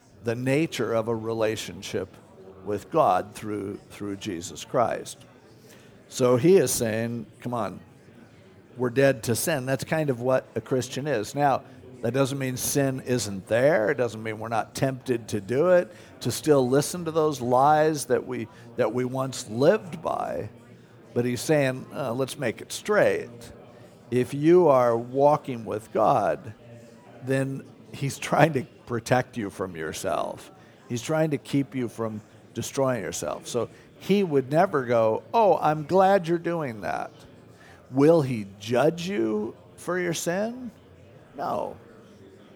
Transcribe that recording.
the nature of a relationship with god through through jesus christ so he is saying come on we're dead to sin that's kind of what a christian is now that doesn't mean sin isn't there it doesn't mean we're not tempted to do it to still listen to those lies that we that we once lived by but he's saying uh, let's make it straight if you are walking with god then He's trying to protect you from yourself. He's trying to keep you from destroying yourself. So he would never go, Oh, I'm glad you're doing that. Will he judge you for your sin? No,